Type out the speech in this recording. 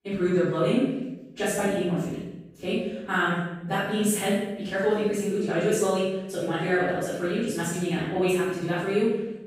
improve their bloating just by eating more food. Okay. Um, that being said, be careful with increasing foods. You got to do it slowly. So, if you want to figure out what that looks like for you, just message me again. I'm always happy to do that for you.